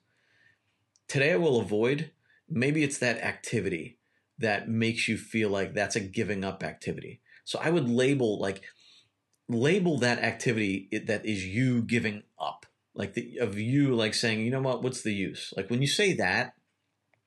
Today I will avoid. Maybe it's that activity that makes you feel like that's a giving up activity. So I would label like Label that activity that is you giving up. Like, the, of you, like saying, you know what, what's the use? Like, when you say that,